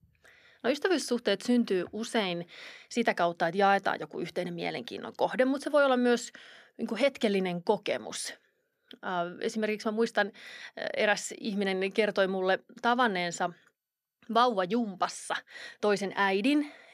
No ystävyyssuhteet syntyy usein sitä kautta, että jaetaan joku yhteinen mielenkiinnon kohde, mutta se voi olla myös niin hetkellinen kokemus. Esimerkiksi mä muistan, eräs ihminen kertoi mulle tavanneensa Vauva Jumpassa toisen äidin.